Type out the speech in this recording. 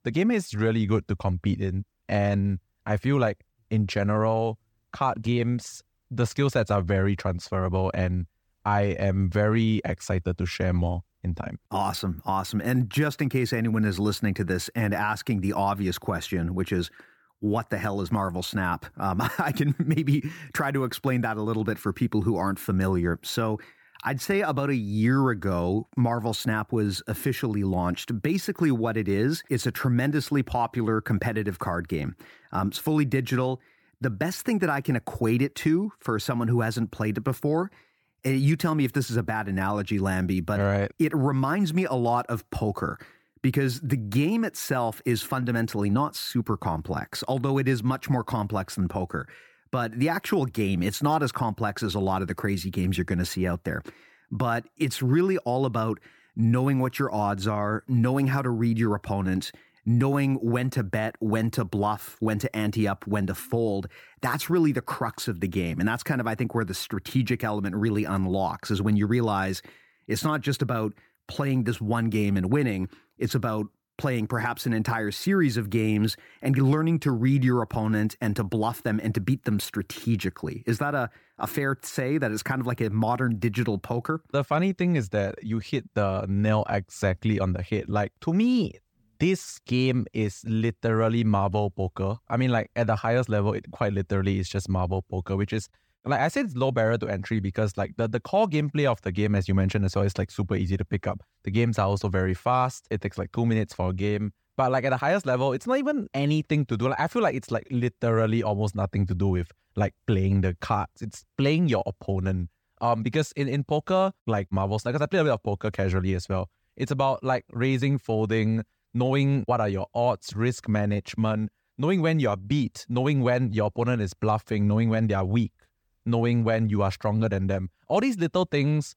the game is really good to compete in and i feel like in general card games the skill sets are very transferable and i am very excited to share more in time awesome awesome and just in case anyone is listening to this and asking the obvious question which is what the hell is marvel snap um i can maybe try to explain that a little bit for people who aren't familiar so I'd say about a year ago, Marvel Snap was officially launched. Basically, what it is, it's a tremendously popular competitive card game. Um, it's fully digital. The best thing that I can equate it to for someone who hasn't played it before, it, you tell me if this is a bad analogy, Lambie, but right. it, it reminds me a lot of poker because the game itself is fundamentally not super complex, although it is much more complex than poker. But the actual game, it's not as complex as a lot of the crazy games you're gonna see out there. But it's really all about knowing what your odds are, knowing how to read your opponent, knowing when to bet, when to bluff, when to ante up, when to fold. That's really the crux of the game. And that's kind of I think where the strategic element really unlocks, is when you realize it's not just about playing this one game and winning, it's about Playing perhaps an entire series of games and learning to read your opponent and to bluff them and to beat them strategically—is that a a fair say that it's kind of like a modern digital poker? The funny thing is that you hit the nail exactly on the head. Like to me, this game is literally marble poker. I mean, like at the highest level, it quite literally is just marble poker, which is. Like I said, it's low barrier to entry because like the, the core gameplay of the game as you mentioned as well is like super easy to pick up. The games are also very fast. It takes like two minutes for a game. But like at the highest level, it's not even anything to do. Like I feel like it's like literally almost nothing to do with like playing the cards. It's playing your opponent. Um because in, in poker like Marvel's like because I play a bit of poker casually as well. It's about like raising, folding, knowing what are your odds, risk management, knowing when you're beat, knowing when your opponent is bluffing, knowing when they are weak. Knowing when you are stronger than them. All these little things